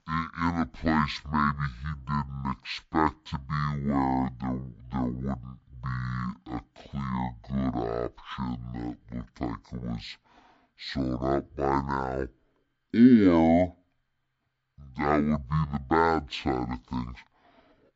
in a place maybe he didn't expect to be, where there there wouldn't be a clear good option that looked like it was sewn up by now, or that would be the bad side of things,